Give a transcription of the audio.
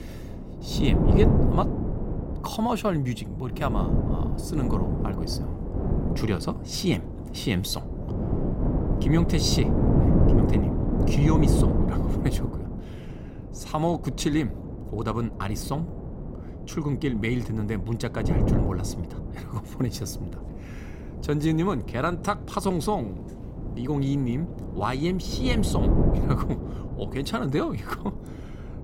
CM. 이게 아마 커머셜 뮤직. 뭐 이렇게 아마 쓰는 거로 알고 있어요. 줄여서 CM. CM송. 김영태씨, 네, 김영태님, 귀요미송, 이라고 보내주셨고요. 3597님, 오답은 아리송, 출근길 매일 듣는데 문자까지 할줄 몰랐습니다. 라고 보내주셨습니다. 전지은님은 계란탁 파송송, 2022님, YMCM송, 이라고, 오, 어, 괜찮은데요, 이거?